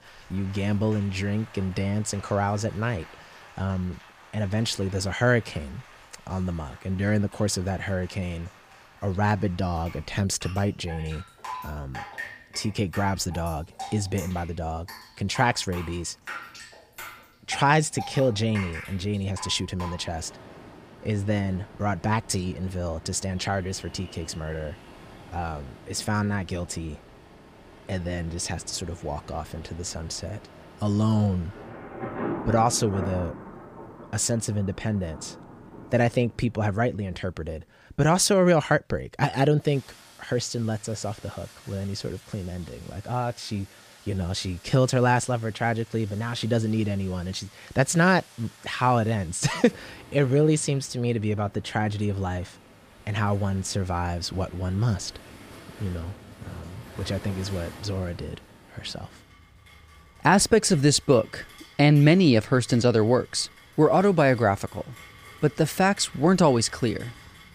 you gamble and drink and dance and carouse at night. Um, and eventually there's a hurricane on The Muck. And during the course of that hurricane, a rabid dog attempts to bite Janie. Um, Tk grabs the dog, is bitten by the dog, contracts rabies, tries to kill Janie, and Janie has to shoot him in the chest. Is then brought back to Eatonville to stand charges for Tk's murder, um, is found not guilty, and then just has to sort of walk off into the sunset alone, but also with a a sense of independence that I think people have rightly interpreted, but also a real heartbreak. I, I don't think hurston lets us off the hook with any sort of clean ending like oh she you know she killed her last lover tragically but now she doesn't need anyone and she's that's not how it ends it really seems to me to be about the tragedy of life and how one survives what one must you know um, which i think is what zora did herself aspects of this book and many of hurston's other works were autobiographical but the facts weren't always clear